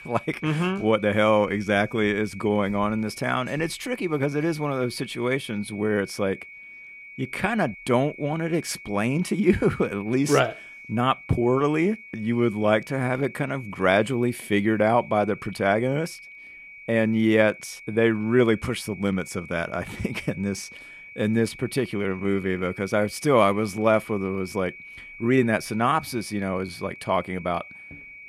like mm-hmm. what the hell exactly is going on in this town and it's tricky because it is one of those situations where it's like you kind of don't want it explained to you at least right. not poorly you would like to have it kind of gradually figured out by the protagonist and yet they really push the limits of that i think in this in this particular movie because i still i was left with it was like reading that synopsis you know it was like talking about